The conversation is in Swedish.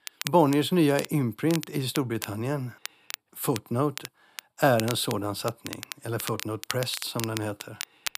Bonniers nya imprint i Storbritannien, Footnote, är en sådan satsning. Eller Footnote press som den heter.